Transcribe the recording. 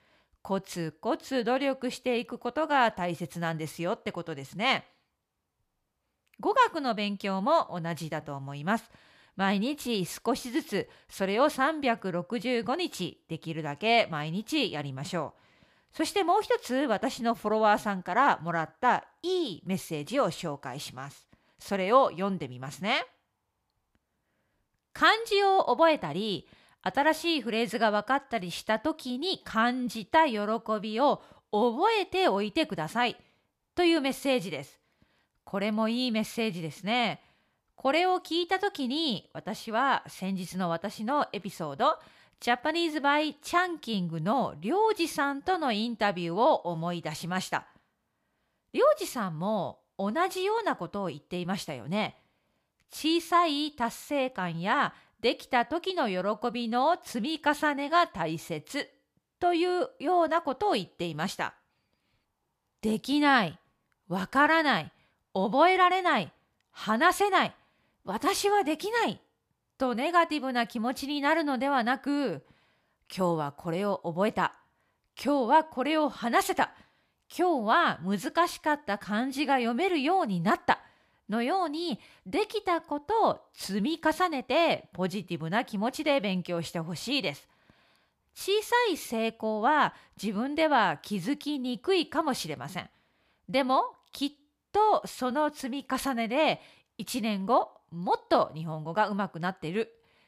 。コツコツ努力していくことが大切なんですよってことですね。語学の勉強も同じだと思います。毎日少しずつ、それを365日できるだけ毎日やりましょう。そしてもう一つ私のフォロワーさんからもらったいいメッセージを紹介します。それを読んでみますね。漢字を覚えたり、新しいフレーズが分かったりした時に感じた喜びを覚えておいてください。というメッセージです。これもいいメッセージですね。これを聞いた時に私は先日の私のエピソード、ジャパニーズバイ by ンキングのりょうじさんとのインタビューを思い出しました。りょうじさんも同じようなことを言っていましたよね。小さい達成感やできた時の喜びの積み重ねが大切というようなことを言っていました。できない、わからない、覚えられない、話せない、私はできない。と、ネガティブな気持ちになるのではなく、今日はこれを覚えた。今日はこれを話せた。今日は難しかった漢字が読めるようになった。のように、できたことを積み重ねてポジティブな気持ちで勉強してほしいです。小さい成功は自分では気づきにくいかもしれません。でも、きっとその積み重ねで一年後、もっと日本語が上手くなっている